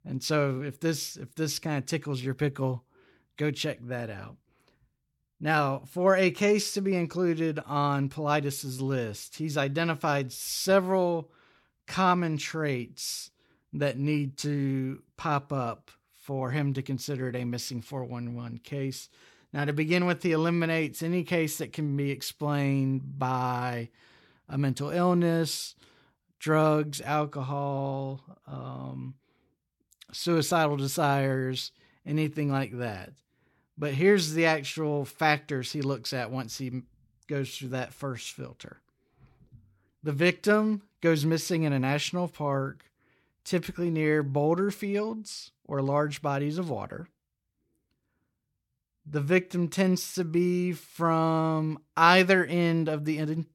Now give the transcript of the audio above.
and so if this if this kind of tickles your pickle go check that out now, for a case to be included on Politis' list, he's identified several common traits that need to pop up for him to consider it a missing 411 case. Now, to begin with, he eliminates any case that can be explained by a mental illness, drugs, alcohol, um, suicidal desires, anything like that. But here's the actual factors he looks at once he goes through that first filter. The victim goes missing in a national park, typically near boulder fields or large bodies of water. The victim tends to be from either end of the